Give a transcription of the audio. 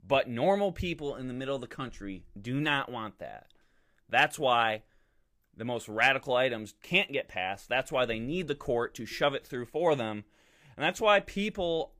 But normal people in the middle of the country do not want that. That's why the most radical items can't get passed. That's why they need the court to shove it through for them. And that's why people,